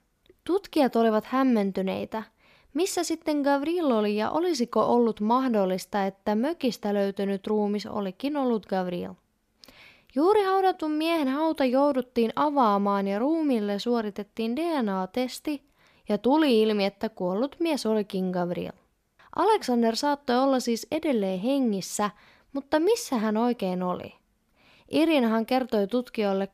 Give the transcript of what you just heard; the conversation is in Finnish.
Tutkijat olivat hämmentyneitä, missä sitten Gavrilo oli ja olisiko ollut mahdollista, että mökistä löytynyt ruumis olikin ollut Gavril? Juuri haudatun miehen hauta jouduttiin avaamaan ja ruumille suoritettiin DNA-testi ja tuli ilmi, että kuollut mies olikin Gavril. Alexander saattoi olla siis edelleen hengissä, mutta missä hän oikein oli? Irinhan kertoi tutkijoille